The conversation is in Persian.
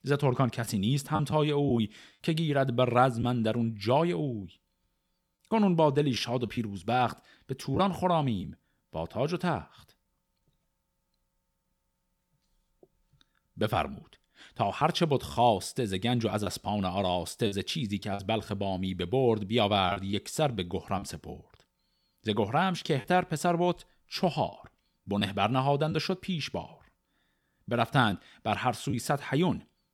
ز ترکان کسی نیست همتای اوی که گیرد به رزمن در اون جای اوی کنون با دلی شاد و پیروز بخت به توران خورامیم با تاج و تخت بفرمود تا هرچه بود خواسته ز گنج و از پان آراسته ز چیزی که از بلخ بامی به برد بیاورد یک سر به گهرم سپرد ز گهرمش کهتر پسر بود چهار بنه برنهادند و شد پیش بار برفتند بر هر سوی صد حیون